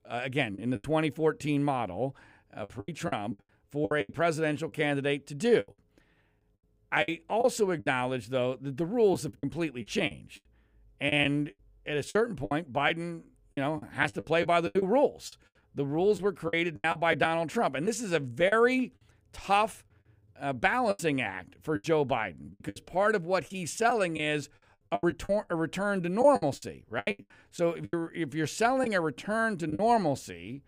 again, in the 2014 model, uh, pre Trump, for a presidential candidate to do. I also acknowledge, though, that the rules have completely changed, and at a certain point, Biden, you know, has to play by the new rules. The rules were created now by Donald Trump, and this is a very tough uh, balancing act for Joe Biden because part of what he's selling is a, retor- a return to normalcy, right? So, if you if you're selling a return to normalcy,